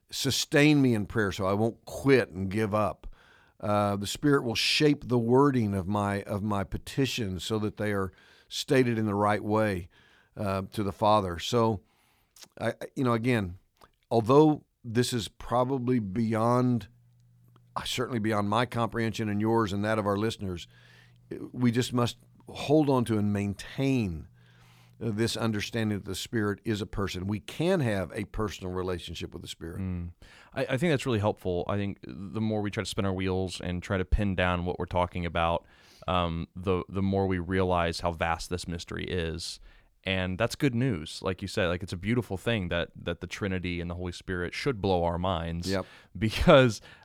sustain me in prayer so I won't quit and give up. Uh, the Spirit will shape the wording of my of my petitions so that they are stated in the right way uh, to the Father. So, I you know, again, Although this is probably beyond, certainly beyond my comprehension and yours and that of our listeners, we just must hold on to and maintain this understanding that the Spirit is a person. We can have a personal relationship with the Spirit. Mm. I, I think that's really helpful. I think the more we try to spin our wheels and try to pin down what we're talking about, um, the, the more we realize how vast this mystery is. And that's good news, like you said. Like it's a beautiful thing that that the Trinity and the Holy Spirit should blow our minds. Yep. Because